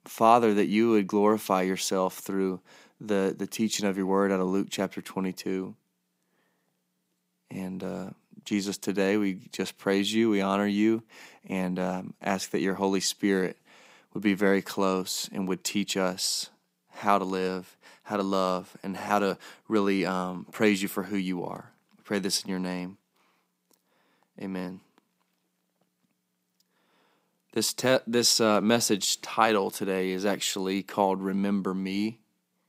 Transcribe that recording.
Father, that you would glorify yourself through the, the teaching of your word out of Luke chapter 22. And uh, Jesus, today we just praise you, we honor you, and um, ask that your Holy Spirit would be very close and would teach us how to live, how to love, and how to really um, praise you for who you are. I pray this in your name. Amen. This te- this uh, message title today is actually called "Remember Me,"